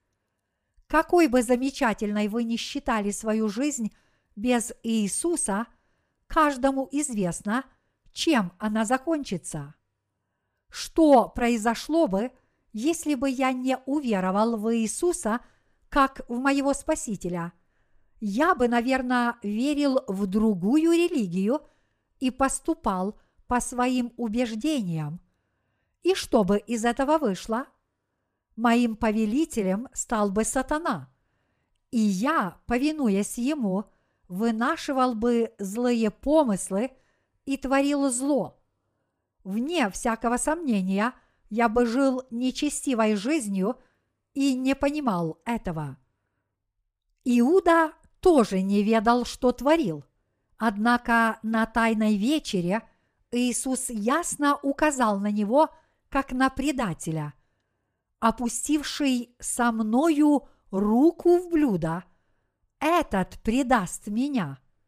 Какой бы замечательной вы ни считали свою жизнь без Иисуса, каждому известно, чем она закончится, что произошло бы, если бы я не уверовал в Иисуса как в моего Спасителя, я бы, наверное, верил в другую религию и поступал по своим убеждениям. И что бы из этого вышло? Моим повелителем стал бы Сатана. И я, повинуясь ему, вынашивал бы злые помыслы и творил зло. Вне всякого сомнения, я бы жил нечестивой жизнью и не понимал этого. Иуда тоже не ведал, что творил. Однако на тайной вечере Иисус ясно указал на него, как на предателя, опустивший со мною руку в блюдо. Этот предаст меня.